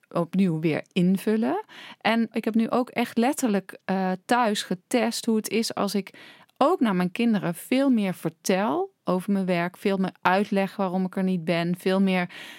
opnieuw weer invullen. En ik heb nu ook echt letterlijk uh, thuis getest hoe het is als ik ook naar mijn kinderen veel meer vertel over mijn werk, veel meer uitleg waarom ik er niet ben, veel meer